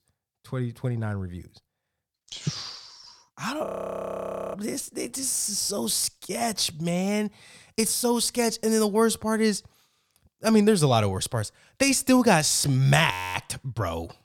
20, 29 reviews. I don't This This is so sketch, man. It's so sketch. And then the worst part is, I mean there's a lot of worse parts. They still got smacked, bro.